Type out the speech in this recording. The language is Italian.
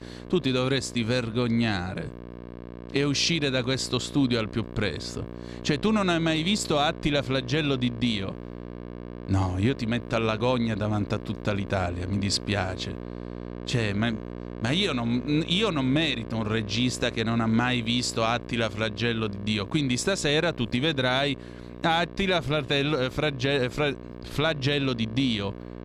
Tu ti dovresti vergognare e uscire da questo studio al più presto. Cioè, tu non hai mai visto Attila Flagello di Dio. No, io ti metto all'agonia davanti a tutta l'Italia, mi dispiace. Cioè, ma. Ma io non, io non merito un regista che non ha mai visto Attila, flagello di Dio. Quindi, stasera tu ti vedrai Attila, Flatello, flagello, flagello di Dio,